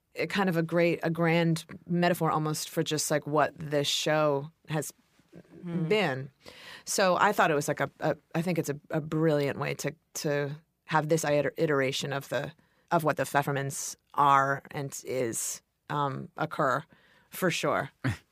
kind of a great a grand metaphor almost for just like what this show has. Been so I thought it was like a, a I think it's a, a brilliant way to, to have this iteration of the of what the Pfeffermans are and is um, occur for sure